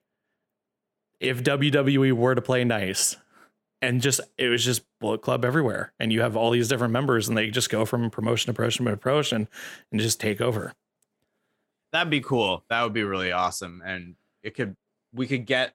if WWE were to play nice and just it was just bullet club everywhere and you have all these different members and they just go from promotion to, promotion to promotion and just take over that'd be cool that would be really awesome and it could we could get